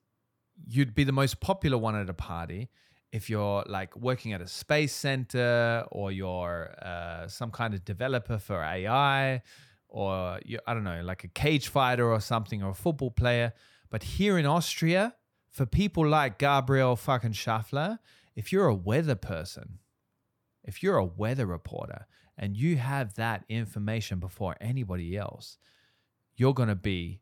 you'd be the most popular one at a party. If you're like working at a space center or you're uh, some kind of developer for AI or you're, I don't know, like a cage fighter or something or a football player. But here in Austria, for people like Gabriel fucking Schaffler, if you're a weather person, if you're a weather reporter and you have that information before anybody else, you're going to be